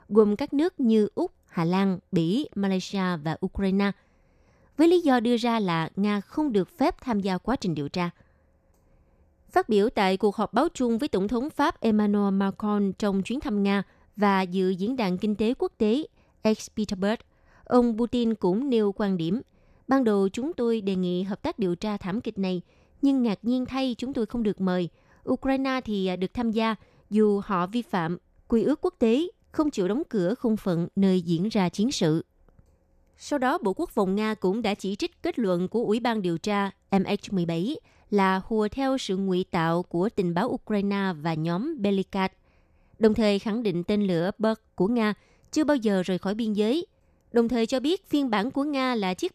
gồm các nước như Úc, Hà Lan, Bỉ, Malaysia và Ukraine, với lý do đưa ra là Nga không được phép tham gia quá trình điều tra phát biểu tại cuộc họp báo chung với Tổng thống Pháp Emmanuel Macron trong chuyến thăm Nga và dự diễn đàn kinh tế quốc tế ex ông Putin cũng nêu quan điểm. Ban đầu chúng tôi đề nghị hợp tác điều tra thảm kịch này, nhưng ngạc nhiên thay chúng tôi không được mời. Ukraine thì được tham gia, dù họ vi phạm quy ước quốc tế, không chịu đóng cửa không phận nơi diễn ra chiến sự. Sau đó, Bộ Quốc phòng Nga cũng đã chỉ trích kết luận của Ủy ban điều tra MH17 là hùa theo sự ngụy tạo của tình báo Ukraine và nhóm Belikat, đồng thời khẳng định tên lửa bớt của Nga chưa bao giờ rời khỏi biên giới, đồng thời cho biết phiên bản của Nga là chiếc